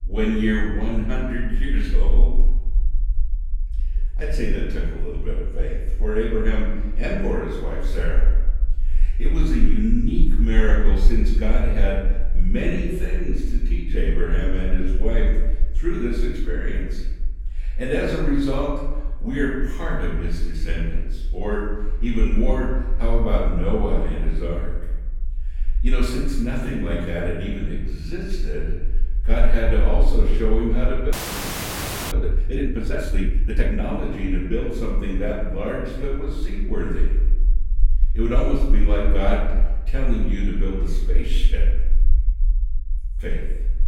when you're 100 years old? I'd say that took a little bit of faith for Abraham and for his wife, Sarah. It was a unique miracle since God had many things to teach Abraham and his wife through this experience. And as a result, we are part of his descendants. Or even more, how about Noah and his ark? You know, since nothing like that had even existed, God had to also show him how to build it. They didn't possess the, the technology to build something that large that was seaworthy. It would almost be like God telling you to build a spaceship. Faith.